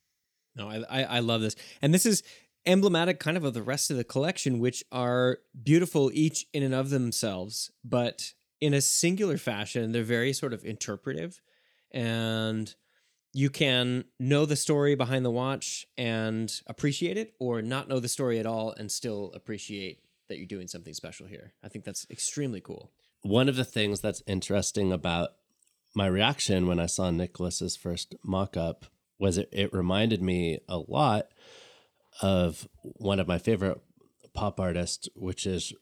No, I, I love this. And this is emblematic, kind of, of the rest of the collection, which are beautiful, each in and of themselves. But in a singular fashion, they're very sort of interpretive. And you can know the story behind the watch and appreciate it, or not know the story at all and still appreciate it. That you're doing something special here. I think that's extremely cool. One of the things that's interesting about my reaction when I saw Nicholas's first mock up was it, it reminded me a lot of one of my favorite pop artists, which is